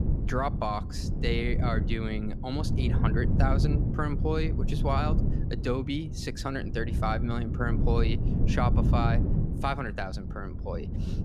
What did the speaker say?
Dropbox, they are doing almost 800,000 per employee, which is wild. Adobe, 635 million per employee. Shopify, 500,000 per employee.